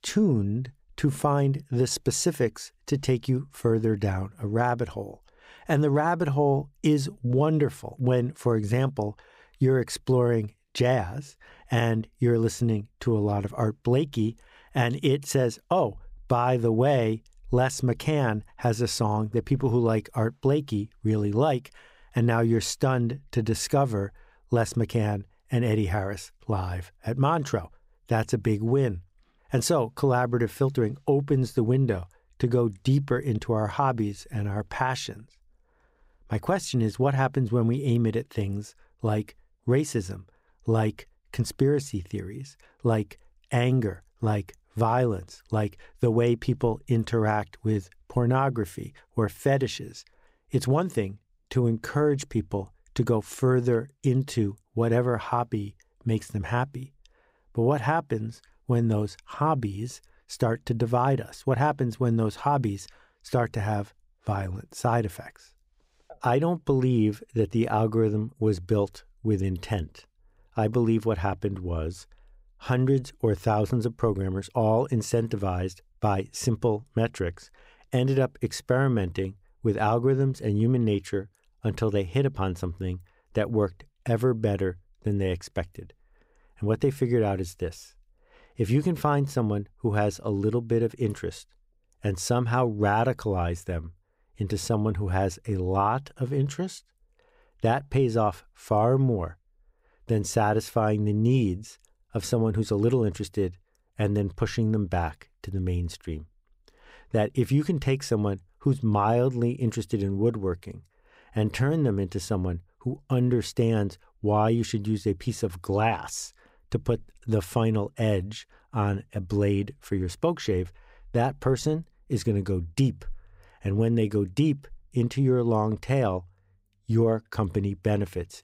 tuned to find the specifics to take you further down a rabbit hole. And the rabbit hole is wonderful when, for example, you're exploring jazz and you're listening to a lot of Art Blakey and it says, oh, by the way, les mccann has a song that people who like art blakey really like and now you're stunned to discover les mccann and eddie harris live at montreux that's a big win and so collaborative filtering opens the window to go deeper into our hobbies and our passions my question is what happens when we aim it at things like racism like conspiracy theories like anger like Violence, like the way people interact with pornography or fetishes. It's one thing to encourage people to go further into whatever hobby makes them happy. But what happens when those hobbies start to divide us? What happens when those hobbies start to have violent side effects? I don't believe that the algorithm was built with intent. I believe what happened was. Hundreds or thousands of programmers, all incentivized by simple metrics, ended up experimenting with algorithms and human nature until they hit upon something that worked ever better than they expected. And what they figured out is this if you can find someone who has a little bit of interest and somehow radicalize them into someone who has a lot of interest, that pays off far more than satisfying the needs of someone who's a little interested and then pushing them back to the mainstream that if you can take someone who's mildly interested in woodworking and turn them into someone who understands why you should use a piece of glass to put the final edge on a blade for your spokeshave that person is going to go deep and when they go deep into your long tail your company benefits